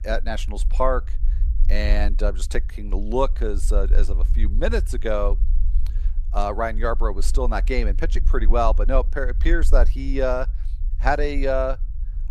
at Nationals Park, and I'm uh, just taking a look as uh, as of a few minutes ago. Uh, Ryan Yarbrough was still in that game and pitching pretty well, but no, it pe- appears that he uh, had a, uh,